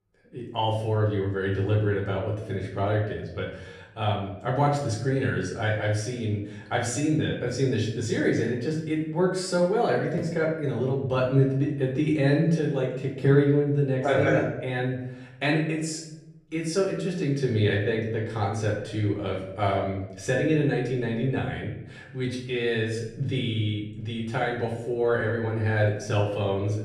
all four of you are very deliberate about what the finished product is. But um, I've watched the screeners. I, I've seen. I've seen the. I've seen the, sh- the series, and it just it works so well. Everything's got you know little button at the at the end to like to carry you into the next thing, and and, and it's. It's so interesting to me. I think the concept too of um, setting it in 1999, which is the the time before everyone had cell phones